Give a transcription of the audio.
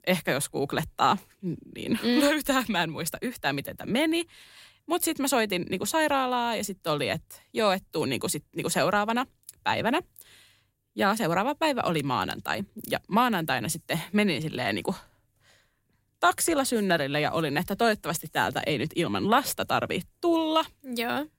Ehkä jos googlettaa, niin mm. löytää. Mä en muista yhtään, miten tämä meni. Mutta sitten mä soitin niinku sairaalaa ja sitten oli, että joo, että tuu niinku, sit, niinku seuraavana päivänä. Ja seuraava päivä oli maanantai. Ja maanantaina sitten menin silleen niinku taksilla synnärille ja olin, että toivottavasti täältä ei nyt ilman lasta tarvitse tulla. Ja.